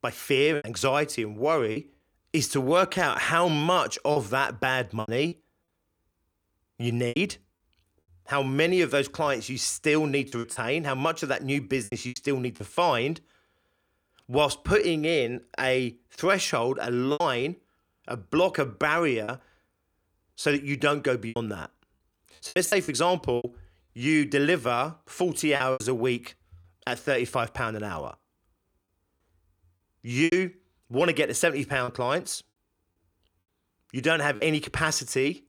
by fear and anxiety and worry, is to work out how much of that bad money you need. How many of those clients you still need to retain, how much of that new business you still need to find, whilst putting in a threshold, a line, a block, a barrier, so that you don't go beyond that. So let's say, for example, you deliver 40 hours a week at £35 an hour. You want to get the £70 clients, you don't have any capacity